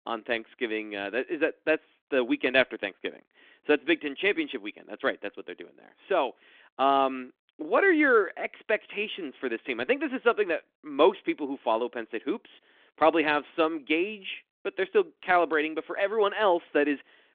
on Thanksgiving. Uh, that is that, That's the weekend after Thanksgiving. So that's Big Ten Championship weekend. That's right. That's what they're doing there. So, um, what are your expectations for this team? I think this is something that most people who follow Penn State hoops probably have some gauge. But they're still calibrating. But for everyone else that is